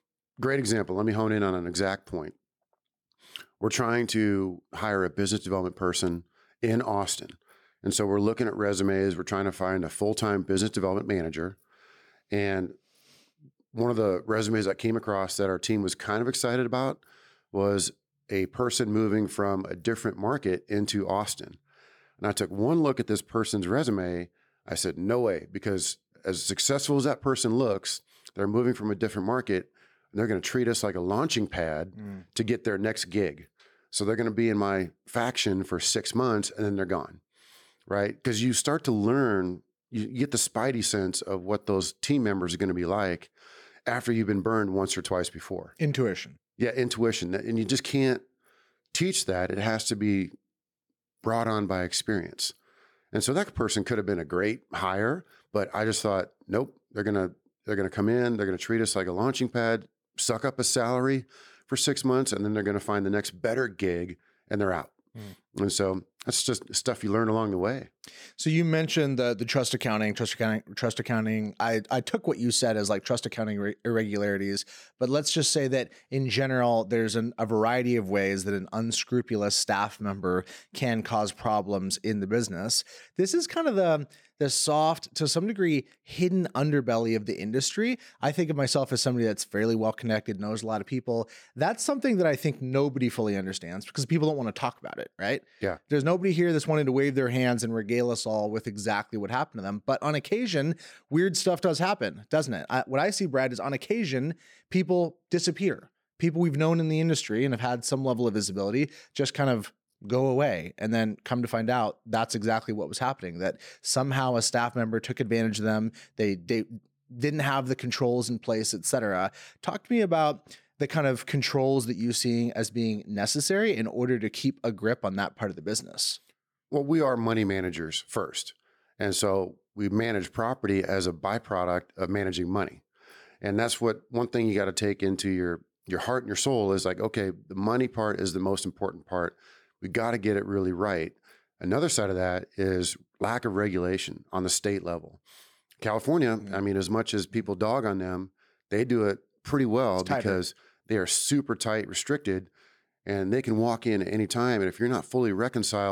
Great example. Let me hone in on an exact point. We're trying to hire a business development person in Austin, and so we're looking at resumes. We're trying to find a full time business development manager. And one of the resumes that came across that our team was kind of excited about was. A person moving from a different market into Austin. And I took one look at this person's resume. I said, No way, because as successful as that person looks, they're moving from a different market and they're gonna treat us like a launching pad mm. to get their next gig. So they're gonna be in my faction for six months and then they're gone, right? Because you start to learn, you get the spidey sense of what those team members are gonna be like after you've been burned once or twice before. Intuition yeah intuition and you just can't teach that it has to be brought on by experience and so that person could have been a great hire but i just thought nope they're going to they're going to come in they're going to treat us like a launching pad suck up a salary for six months and then they're going to find the next better gig and they're out mm. and so that's just stuff you learn along the way. So, you mentioned the, the trust accounting, trust accounting. Trust accounting. I, I took what you said as like trust accounting re- irregularities, but let's just say that in general, there's an, a variety of ways that an unscrupulous staff member can cause problems in the business. This is kind of the, the soft, to some degree, hidden underbelly of the industry. I think of myself as somebody that's fairly well connected, knows a lot of people. That's something that I think nobody fully understands because people don't want to talk about it, right? Yeah. There's no Nobody here that's wanting to wave their hands and regale us all with exactly what happened to them. But on occasion, weird stuff does happen, doesn't it? I, what I see, Brad, is on occasion, people disappear. People we've known in the industry and have had some level of visibility just kind of go away. And then come to find out that's exactly what was happening that somehow a staff member took advantage of them. They, they didn't have the controls in place, et cetera. Talk to me about the kind of controls that you're seeing as being necessary in order to keep a grip on that part of the business. Well, we are money managers first. And so we manage property as a byproduct of managing money. And that's what one thing you got to take into your your heart and your soul is like, okay, the money part is the most important part. We got to get it really right. Another side of that is lack of regulation on the state level. California, mm-hmm. I mean as much as people dog on them, they do it pretty well because they are super tight restricted and they can walk in at any time and if you're not fully